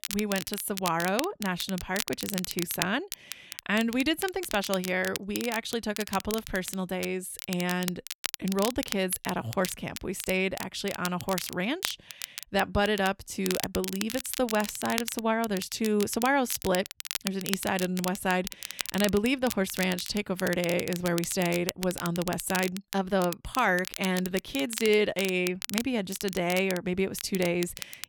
we went to Saguaro National Park which is in Tucson and we did something special here. We actually took a couple of personal days and enrolled the kids at a horse camp. We stayed actually on a horse ranch that butted up to I believe it's the west side of Saguaro. There's two Saguaro split there's an east side and a west side. And I believe the horse ranch, Teco Verde, is where we stayed, was on the west side of the park. And the kids did a maybe a, just a day or maybe it was two days